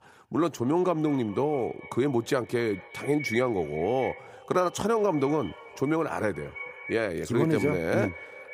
물론 조명 감독님도 그에 못지않게 당연히 중요한 거고 그러나 촬영 감독은 조명을 알아야 돼요. 예, 예. 기본이죠. 그렇기 때문에 음.